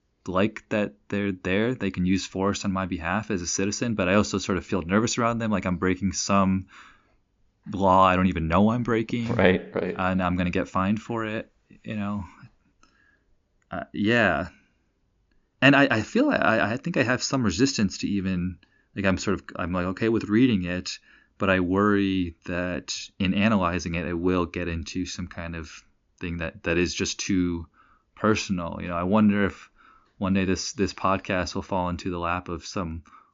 like that they're there they can use force on my behalf as a citizen but i also sort of feel nervous around them like i'm breaking some law i don't even know i'm breaking right right and i'm gonna get fined for it you know uh, yeah and i i feel like i think i have some resistance to even like i'm sort of i'm like okay with reading it but I worry that in analyzing it, it will get into some kind of thing that, that is just too personal. You know, I wonder if one day this, this podcast will fall into the lap of some